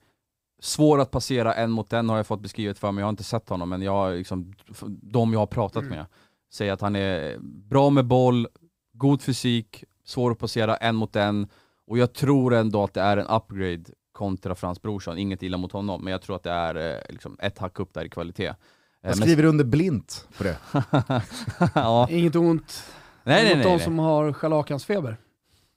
svår att passera en mot en har jag fått beskrivet för mig. Jag har inte sett honom men jag liksom, de jag har pratat med mm. säger att han är bra med boll, god fysik, svår att passera en mot en. Och jag tror ändå att det är en upgrade kontra Frans Brorsson, inget illa mot honom men jag tror att det är liksom ett hack upp där i kvalitet. Jag skriver men... under blint på det. ja. Inget ont nej, mot nej, de nej. som har schalakansfeber.